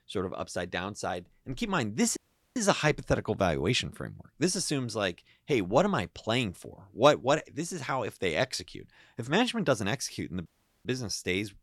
sort of upside downside and keep in mind, this is a hypothetical valuation framework. This assumes like, Hey, what am I playing for? What, what, this is how, if they execute, if management doesn't execute and the business stays